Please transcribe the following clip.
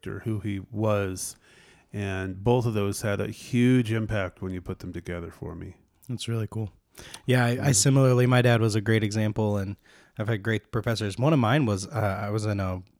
who he was. And both of those had a huge impact when you put them together for me. That's really cool. Yeah, um, I, I similarly, my dad was a great example, and I've had great professors. One of mine was uh, I was in a